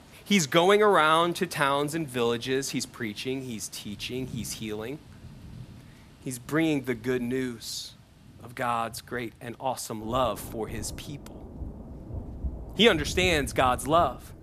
He's going around to towns and villages. He's preaching, he's teaching, he's healing. He's bringing the good news of God's great and awesome love for his people. He understands God's love